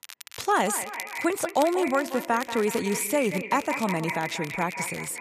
Plus, Quince only works with factories that use safe and ethical manufacturing practices